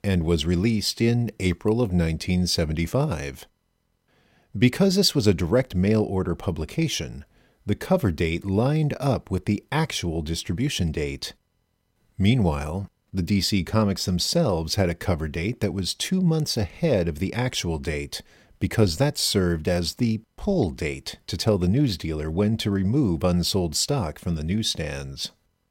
and was released in April of nineteen seventy five. Because this was a direct mail order publication, the cover date lined up with the actual distribution date. Meanwhile, the DC Comics themselves had a cover date that was two months ahead of the actual date because that served as the pull date to tell the newsdealer when to remove unsold stock from the newsstands.